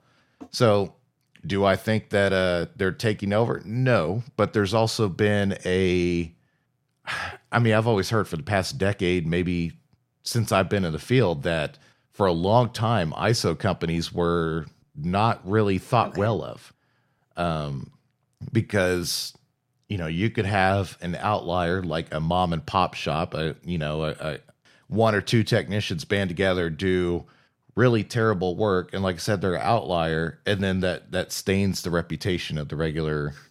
So, do I think that uh, they're taking over? No. But there's also been a. I mean, I've always heard for the past decade, maybe since I've been in the field, that for a long time iso companies were not really thought okay. well of um, because you know you could have an outlier like a mom and pop shop a, you know a, a one or two technicians band together do really terrible work and like i said they're an outlier and then that, that stains the reputation of the regular